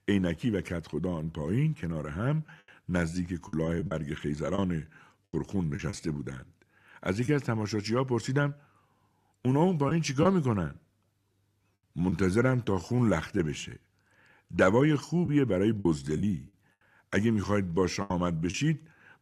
اینکی و کت آن پایین کنار هم نزدیک کلاه برگ خیزران پرخون نشسته بودند از یکی از تماشاچی ها پرسیدم اونا اون پایین چی می کنن؟ منتظرم تا خون لخته بشه دوای خوبیه برای بزدلی اگه میخواید با شهامت بشید